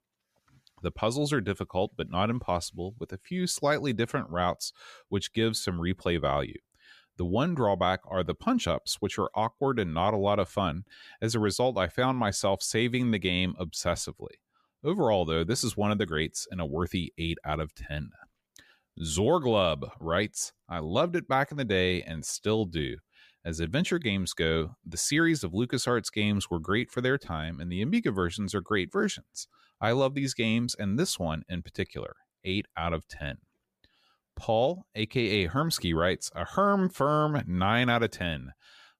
The puzzles are difficult but not impossible, with a few slightly different routes, which gives some replay value. The one drawback are the punch ups, which are awkward and not a lot of fun. As a result, I found myself saving the game obsessively. Overall, though, this is one of the greats and a worthy 8 out of 10. Zorglub writes I loved it back in the day and still do. As adventure games go, the series of LucasArts games were great for their time and the Amiga versions are great versions. I love these games and this one in particular, eight out of ten. Paul, aka Hermski writes, A Herm firm nine out of ten.